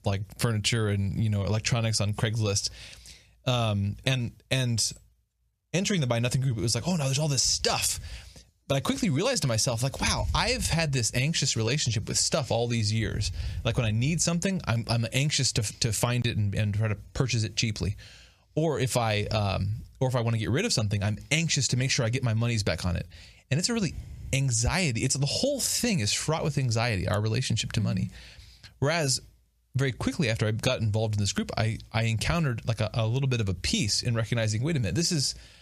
like furniture and you know electronics on craigslist um and and entering the buy nothing group it was like oh now there's all this stuff but I quickly realized to myself, like, wow, I've had this anxious relationship with stuff all these years. Like, when I need something, I'm, I'm anxious to, to find it and, and try to purchase it cheaply, or if I, um, or if I want to get rid of something, I'm anxious to make sure I get my monies back on it. And it's a really anxiety. It's the whole thing is fraught with anxiety, our relationship to money. Whereas, very quickly after I got involved in this group, I I encountered like a, a little bit of a piece in recognizing, wait a minute, this is